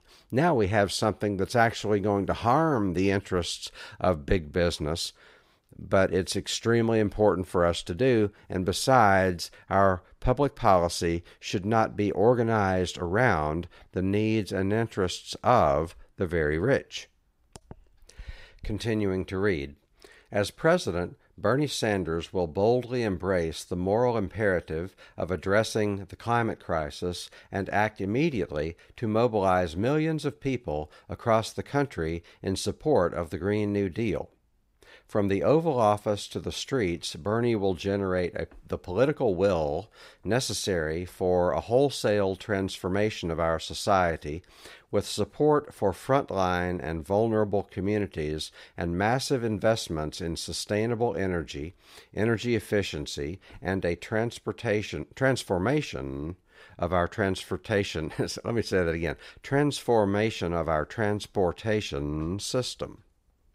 Now we have something that's actually going to harm the interests of big business, but it's extremely important for us to do. And besides, our public policy should not be organized around the needs and interests of the very rich. Continuing to read, as president. Bernie Sanders will boldly embrace the moral imperative of addressing the climate crisis and act immediately to mobilize millions of people across the country in support of the Green New Deal from the oval office to the streets bernie will generate a, the political will necessary for a wholesale transformation of our society with support for frontline and vulnerable communities and massive investments in sustainable energy energy efficiency and a transportation transformation of our transportation let me say that again transformation of our transportation system